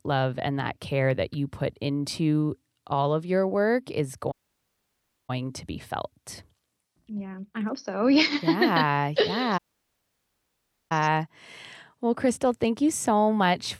love and that care that you put into all of your work is going to be felt. Yeah, I hope so. Yeah. Yeah. Yeah. Well, Crystal, thank you so much